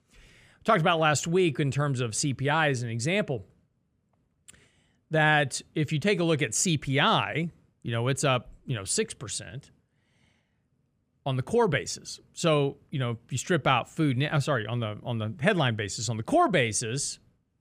I talked about last week in terms of CPI as an example. That if you take a look at CPI, you know it's up, you know six percent on the core basis. So you know if you strip out food, I'm sorry, on the, on the headline basis, on the core basis,